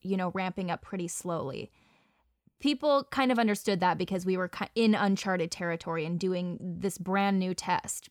you know ramping up pretty slowly People kind of understood that because we were in uncharted territory and doing this brand new test.